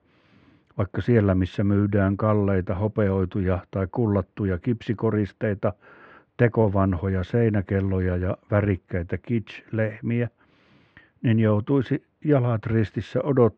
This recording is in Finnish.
vaikka siellä missä myydään kalleita, hopeoituja tai kullattuja kipsikoristeita, tekovanhoja seinäkelloja ja värikkäitä kitsch niin joutuisi jalat ristissä